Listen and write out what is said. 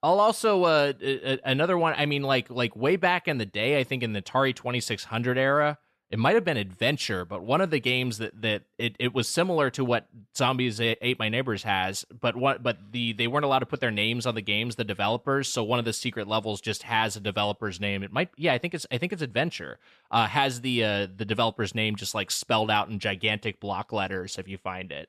I'll also uh, uh, another one, I mean, like like way back in the day, I think in the Atari 2600 era, it might have been adventure, but one of the games that, that it it was similar to what Zombies a- Ate My Neighbors has. But what? But the they weren't allowed to put their names on the games, the developers. So one of the secret levels just has a developer's name. It might. Yeah, I think it's I think it's adventure uh, has the uh, the developer's name just like spelled out in gigantic block letters if you find